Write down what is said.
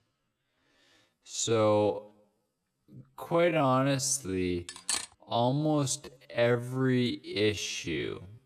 So, quite honestly, almost every issue,